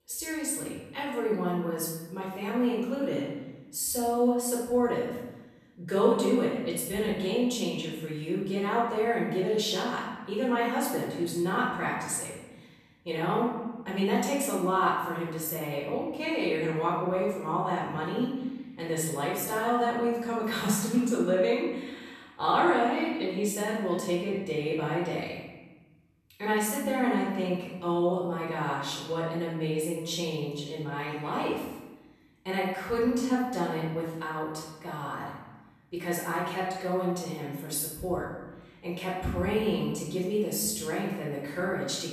seriously, everyone was, my family included, so supportive. Go do it. It's been a game changer for you. Get out there and give it a shot. Even my husband, who's not practicing, you know, I mean, that takes a lot for him to say, okay, you're going to walk away from all that money and this lifestyle that we've come accustomed to living. All right. And he said, we'll take it day by day. And I sit there and I think, oh my gosh, what an amazing change in my life. And I couldn't have done it without God. Because I kept going to him for support and kept praying to give me the strength and the courage to